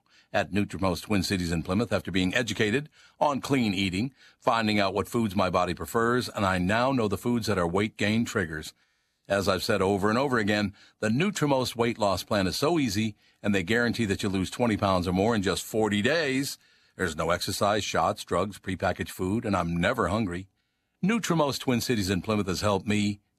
at nutrimost twin cities in plymouth after being educated on clean eating finding out what foods my body prefers and i now know the foods that are weight gain triggers. As I've said over and over again, the Nutrimost weight loss plan is so easy, and they guarantee that you'll lose 20 pounds or more in just 40 days. There's no exercise, shots, drugs, prepackaged food, and I'm never hungry. Nutrimost Twin Cities in Plymouth has helped me